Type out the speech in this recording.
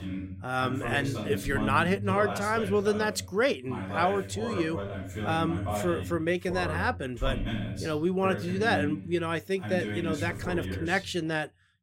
Um, and if you're not hitting hard times, well, then that's great, and power to you um, for for making that happen. But you know, we wanted to do that, and you know, I think that you know that kind of connection that